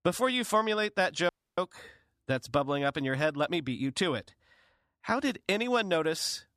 before you formulate that joke that's bubbling up in your head, let me beat you to it. How did anyone notice